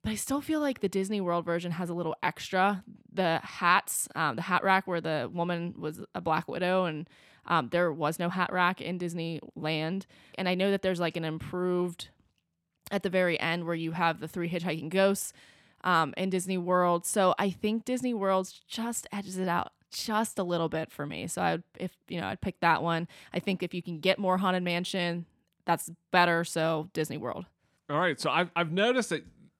but I still feel like the Disney World version has a little extra the hats um, the hat rack where the woman was a black widow and um, there was no hat rack in Disneyland and I know that there's like an improved at the very end where you have the three hitchhiking ghosts. Um, in Disney World so I think Disney World just edges it out just a little bit for me so I'd if you know I'd pick that one I think if you can get more Haunted Mansion that's better so Disney World all right so I've, I've noticed that